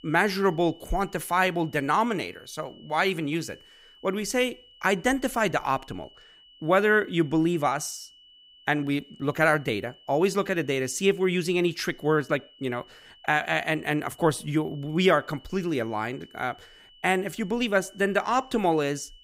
measurable, quantifiable denominator. So why even use it? What do we say: identify the optimal. Whether you believe us and we look at our data always look at the data see if we're using any trick words like you know uh, and and of course you we are completely aligned uh, and if you believe us then the optimal is